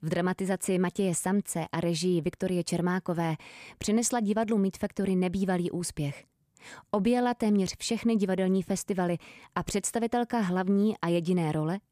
v dramatizaci Matěje Samce a režii Viktorie Čermákové přinesla divadlu Meet Factory nebývalý úspěch. Objela téměř všechny divadelní festivaly a představitelka hlavní a jediné role